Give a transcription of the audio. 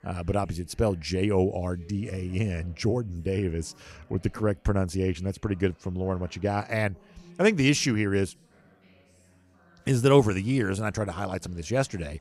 Uh, but obviously, it's spelled J O R D A N. Jordan Davis with the correct pronunciation. That's pretty good from Lauren. What you got? And I think the issue here is, is that over the years, and I tried to highlight some of this yesterday.